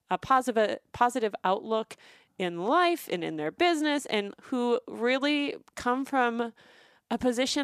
a positive, positive outlook in life and in their business and who really come from a